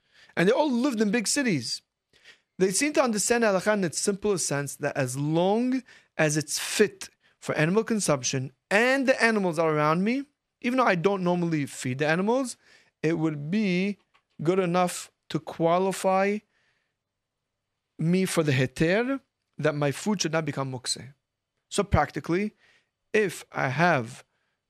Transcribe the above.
And they all lived in big cities. They seem to understand in its simplest sense that as long as it's fit, for animal consumption and the animals are around me, even though I don't normally feed the animals, it would be good enough to qualify me for the heter that my food should not become mukse. So practically, if I have